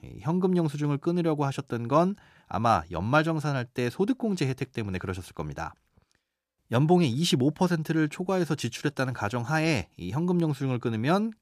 현금영수증을 끊으려고 하셨던 건 아마 연말정산 할때 소득공제 혜택 때문에 그러셨을 겁니다. 연봉의 25%를 초과해서 지출했다는 가정하에 현금영수증을 끊으면